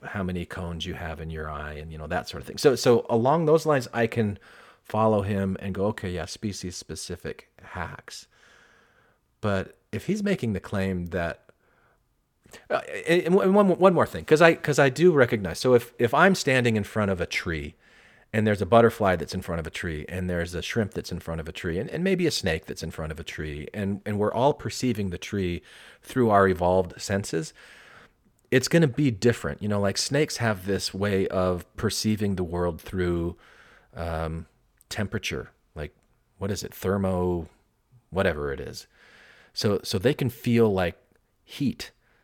how many cones you have in your eye and you know that sort of thing so so along those lines i can follow him and go okay yeah species specific hacks but if he's making the claim that uh, and one, one more thing cuz i cuz i do recognize so if if i'm standing in front of a tree and there's a butterfly that's in front of a tree, and there's a shrimp that's in front of a tree, and, and maybe a snake that's in front of a tree. And and we're all perceiving the tree through our evolved senses. It's gonna be different. You know, like snakes have this way of perceiving the world through um, temperature, like what is it, thermo, whatever it is. So so they can feel like heat